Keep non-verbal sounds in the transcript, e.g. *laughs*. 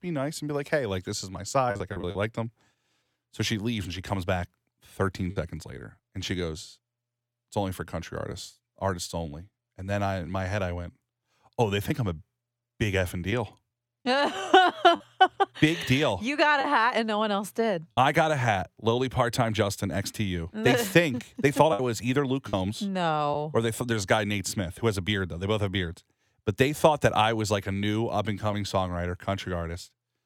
be nice and be like hey like this is my size like i really like them so she leaves and she comes back 13 seconds later and she goes it's only for country artists artists only and then i in my head i went oh they think i'm a big f and deal *laughs* *laughs* Big deal. You got a hat and no one else did. I got a hat. Lowly part time Justin XTU. They think, *laughs* they thought I was either Luke Combs. No. Or they thought there's a guy Nate Smith who has a beard though. They both have beards. But they thought that I was like a new up and coming songwriter, country artist,